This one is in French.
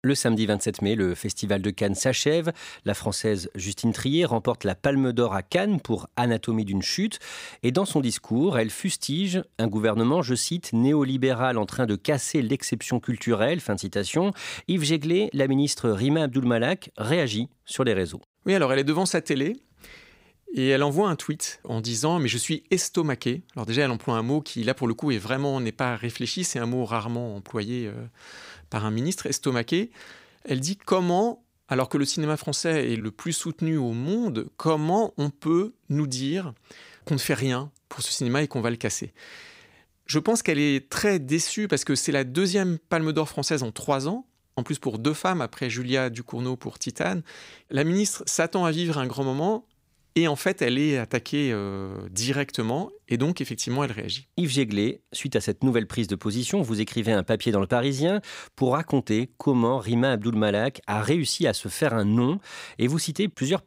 Le samedi 27 mai, le festival de Cannes s'achève, la française Justine Trier remporte la Palme d'Or à Cannes pour Anatomie d'une chute, et dans son discours, elle fustige un gouvernement, je cite, néolibéral en train de casser l'exception culturelle, fin de citation, Yves Jéglet, la ministre Rima Abdulmalak, réagit sur les... Réseaux. Oui, alors elle est devant sa télé et elle envoie un tweet en disant Mais je suis estomaqué. Alors déjà, elle emploie un mot qui, là, pour le coup, est vraiment n'est pas réfléchi c'est un mot rarement employé euh, par un ministre, estomaqué. Elle dit Comment, alors que le cinéma français est le plus soutenu au monde, comment on peut nous dire qu'on ne fait rien pour ce cinéma et qu'on va le casser Je pense qu'elle est très déçue parce que c'est la deuxième palme d'or française en trois ans en plus pour deux femmes après Julia Ducournau pour Titane. La ministre s'attend à vivre un grand moment et en fait elle est attaquée euh, directement et donc effectivement elle réagit. Yves jéglé suite à cette nouvelle prise de position, vous écrivez un papier dans Le Parisien pour raconter comment Rima malak a réussi à se faire un nom et vous citez plusieurs